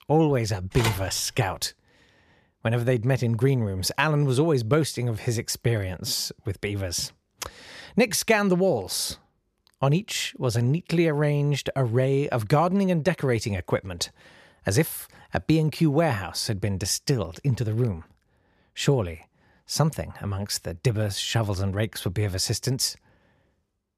always a beaver scout whenever they'd met in green rooms, Alan was always boasting of his experience with beavers. Nick scanned the walls on each was a neatly arranged array of gardening and decorating equipment, as if a b and q warehouse had been distilled into the room. Surely something amongst the dibbers, shovels, and rakes would be of assistance.